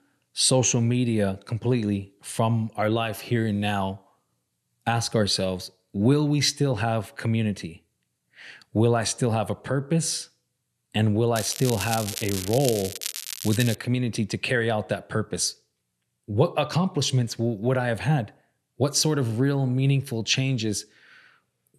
social media completely from our life here and now ask ourselves will we still have community will i still have a purpose and will i still have a role within a community to carry out that purpose what accomplishments w- would i have had what sort of real meaningful changes